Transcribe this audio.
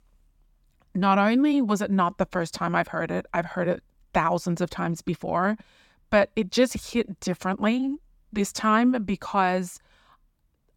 not only was it not the first time I've heard it, I've heard it thousands of times before, but it just hit differently this time because